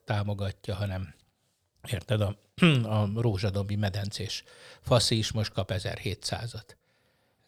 támogatja, hanem, érted, a, a rózsadobbi medencés faszi is most kap 1700-at.